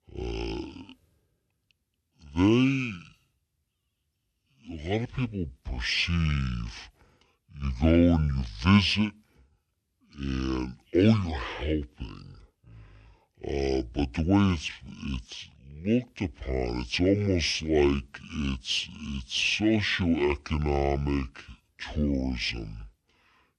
Uh, they, a lot of people perceive you go and you visit and, oh, you're helping. Mm-hmm. Uh, but the way it's it's looked upon, it's almost like it's it's socioeconomic tourism.